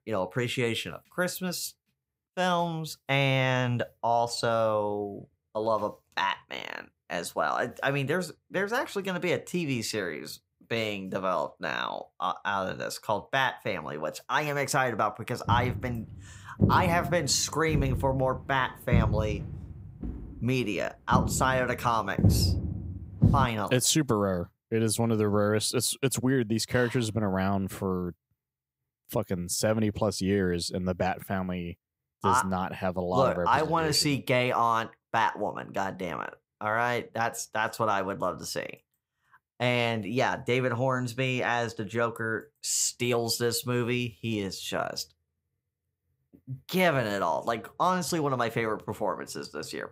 you know, appreciation of Christmas films, and also a love of Batman as well. I, I mean, there's there's actually going to be a TV series being developed now uh, out of this called Bat Family, which I am excited about because I've been, I have been screaming for more Bat Family media outside of the comics. Finally, it's super rare. It is one of the rarest. It's it's weird. These characters have been around for. Fucking 70 plus years and the Bat family does I, not have a lot look, of. I want to see gay aunt Batwoman, god damn it. All right. That's that's what I would love to see. And yeah, David Hornsby as the Joker steals this movie. He is just giving it all. Like honestly, one of my favorite performances this year,